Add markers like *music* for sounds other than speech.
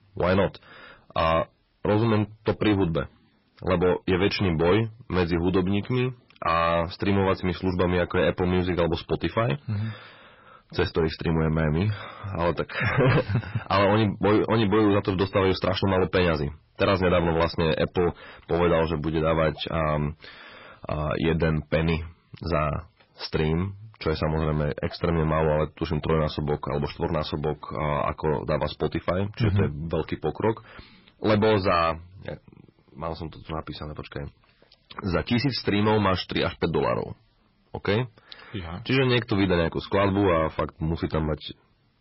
Why not? A rozumiem to pri hudbe lebo je väčší boj medzi hudobníkmi a streamovacími službami ako je Apple Music alebo Spotify, mm-hmm. cez ktorých streamujeme my, ale tak... *laughs* ale oni, boj, oni bojujú za to, že dostávajú strašne málo peňazí. Teraz nedávno vlastne Apple povedal, že bude dávať um, um, jeden penny za stream, čo je samozrejme extrémne málo, ale tuším trojnásobok alebo štvornásobok uh, ako dáva Spotify, čiže mm-hmm. to je veľký pokrok. Lebo za mal som to tu napísané, počkaj. Za tisíc streamov máš 3 až 5 dolárov. Okay? Ja. Čiže niekto vyda nejakú skladbu a fakt musí tam mať